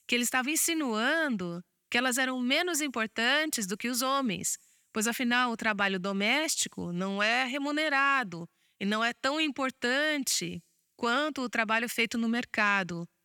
que ele estava insinuando que elas eram menos importantes do que os homens, pois afinal o trabalho doméstico não é remunerado e não é tão importante quanto o trabalho feito no mercado,